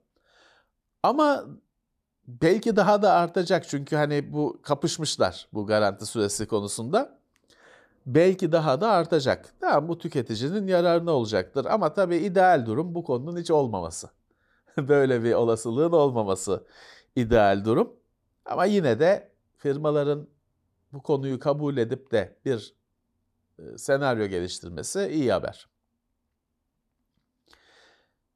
Ama Belki daha da artacak çünkü hani bu kapışmışlar bu garanti süresi konusunda belki daha da artacak. Ya bu tüketicinin yararına olacaktır ama tabii ideal durum bu konunun hiç olmaması böyle bir olasılığın olmaması ideal durum ama yine de firmaların bu konuyu kabul edip de bir senaryo geliştirmesi iyi haber